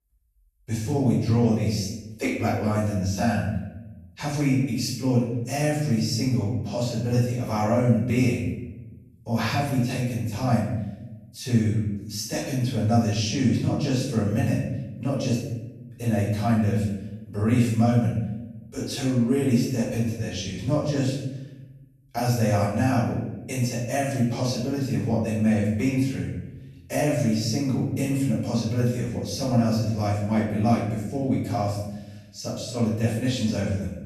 Before we draw these thick black lines in the sand, have we explored every single possibility of our own being? Or have we taken time to step into another's shoes, not just for a minute, not just in a kind of brief moment? But to really step into their shoes, not just as they are now, but into every possibility of what they may have been through, every single infinite possibility of what someone else's life might be like before we cast such solid definitions over them.